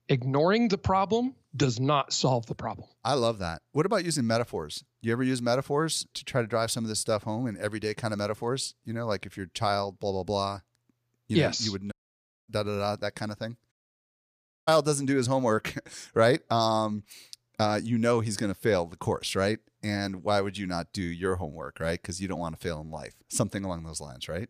ignoring the problem does not solve the problem i love that what about using metaphors you ever use metaphors to try to drive some of this stuff home in everyday kind of metaphors you know like if your child blah blah blah you, yes. know, you would know da, da, da, that kind of thing child doesn't do his homework right um, uh, you know he's going to fail the course right and why would you not do your homework right because you don't want to fail in life something along those lines